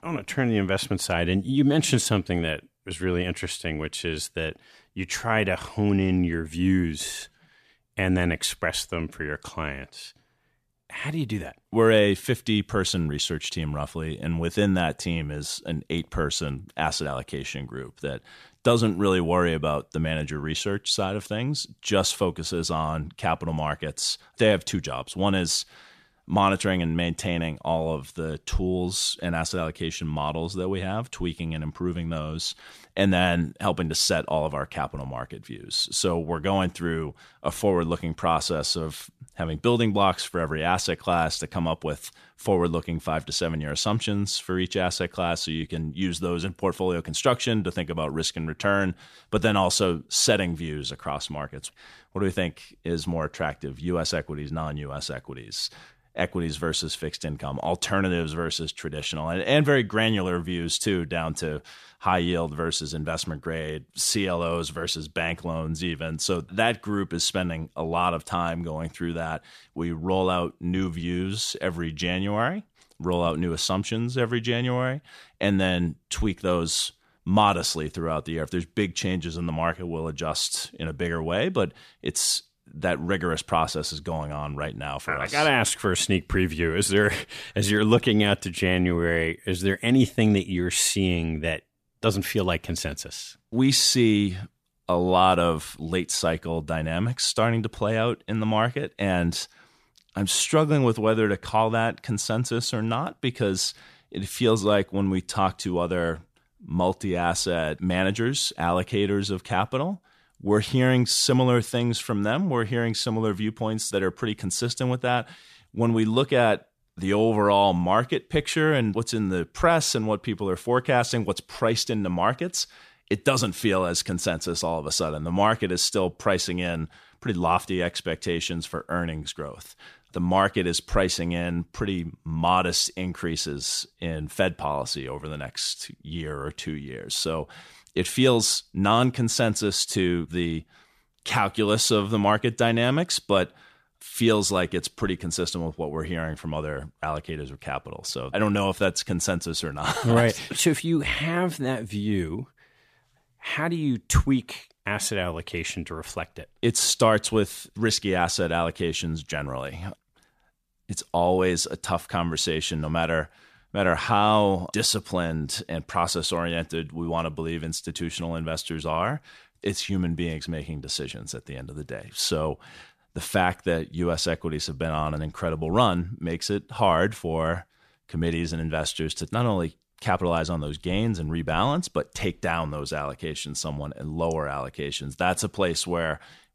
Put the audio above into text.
I want to turn the investment side and in. you mentioned something that was really interesting which is that you try to hone in your views and then express them for your clients. How do you do that? We're a 50-person research team roughly and within that team is an eight-person asset allocation group that doesn't really worry about the manager research side of things, just focuses on capital markets. They have two jobs. One is Monitoring and maintaining all of the tools and asset allocation models that we have, tweaking and improving those, and then helping to set all of our capital market views. So, we're going through a forward looking process of having building blocks for every asset class to come up with forward looking five to seven year assumptions for each asset class. So, you can use those in portfolio construction to think about risk and return, but then also setting views across markets. What do we think is more attractive, US equities, non US equities? Equities versus fixed income, alternatives versus traditional, and, and very granular views too, down to high yield versus investment grade, CLOs versus bank loans, even. So that group is spending a lot of time going through that. We roll out new views every January, roll out new assumptions every January, and then tweak those modestly throughout the year. If there's big changes in the market, we'll adjust in a bigger way, but it's that rigorous process is going on right now for oh, us i gotta ask for a sneak preview is there as you're looking out to january is there anything that you're seeing that doesn't feel like consensus we see a lot of late cycle dynamics starting to play out in the market and i'm struggling with whether to call that consensus or not because it feels like when we talk to other multi-asset managers allocators of capital we're hearing similar things from them. We're hearing similar viewpoints that are pretty consistent with that. When we look at the overall market picture and what's in the press and what people are forecasting, what's priced into markets, it doesn't feel as consensus. All of a sudden, the market is still pricing in pretty lofty expectations for earnings growth. The market is pricing in pretty modest increases in Fed policy over the next year or two years. So. It feels non consensus to the calculus of the market dynamics, but feels like it's pretty consistent with what we're hearing from other allocators of capital. So I don't know if that's consensus or not. Right. so if you have that view, how do you tweak asset allocation to reflect it? It starts with risky asset allocations generally. It's always a tough conversation, no matter. No matter how disciplined and process oriented we want to believe institutional investors are, it's human beings making decisions at the end of the day. So, the fact that US equities have been on an incredible run makes it hard for committees and investors to not only capitalize on those gains and rebalance, but take down those allocations somewhat and lower allocations. That's a place where